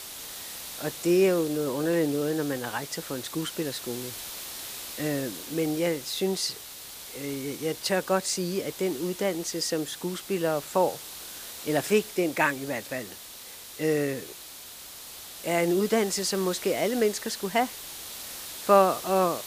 Og det er jo noget underligt noget, når man er rektor for en skuespillerskole. Men jeg synes, jeg tør godt sige, at den uddannelse, som skuespillere får, eller fik dengang i hvert fald, er en uddannelse, som måske alle mennesker skulle have, for at,